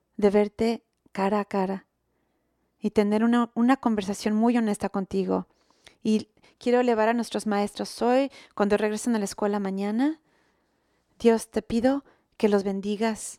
de verte cara a cara y tener una, una conversación muy honesta contigo. Y quiero elevar a nuestros maestros hoy, cuando regresen a la escuela mañana. Dios, te pido que los bendigas,